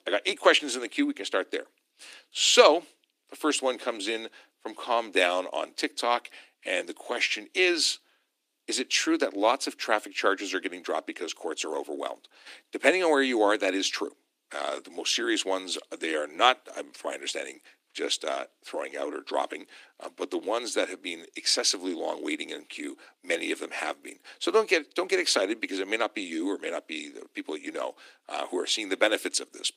I got eight questions in the queue. We can start there. So the first one comes in from Calm Down on TikTok, and the question is: Is it true that lots of traffic charges are getting dropped because courts are overwhelmed? Depending on where you are, that is true. Uh, the most serious ones, they are not, from my understanding. Just uh, throwing out or dropping, uh, but the ones that have been excessively long waiting in queue, many of them have been. So don't get don't get excited because it may not be you or it may not be the people that you know uh, who are seeing the benefits of this.